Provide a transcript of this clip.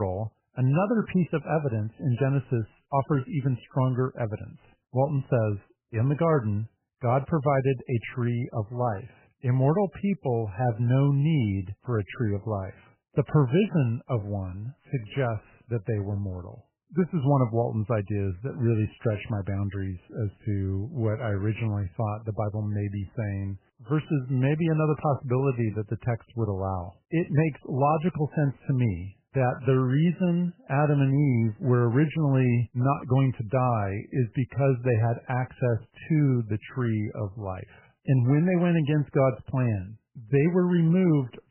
another piece of evidence in Genesis offers even stronger evidence. Walton says, in the garden God provided a tree of life. Immortal people have no need for a tree of life. The provision of one suggests that they were mortal. This is one of Walton's ideas that really stretched my boundaries as to what I originally thought the Bible may be saying versus maybe another possibility that the text would allow. It makes logical sense to me. That the reason Adam and Eve were originally not going to die is because they had access to the tree of life. And when they went against God's plan, they were removed